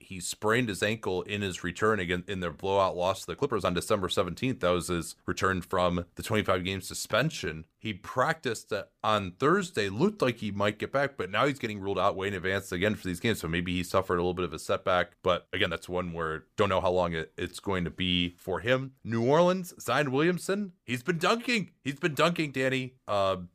he sprained his ankle in his return again in their blowout loss to the Clippers on December 17th. That was his return from the 25 game suspension. He practiced on Thursday, looked like he might get back, but now he's getting ruled out way in advance again for these games. So maybe he suffered a little bit of a setback. But again, that's one where don't know how long it, it's going to be for him. New Orleans, Zion Williamson. He's been dunking. He's been dunking Danny, uh,